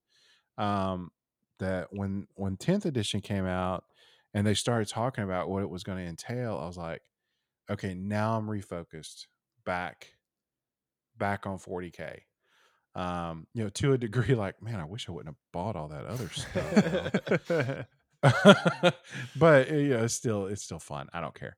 um, that when when Tenth Edition came out and they started talking about what it was going to entail, I was like, okay, now I'm refocused back back on 40k. Um, you know, to a degree, like man, I wish I wouldn't have bought all that other stuff. <though."> but you know, it is still it's still fun. I don't care.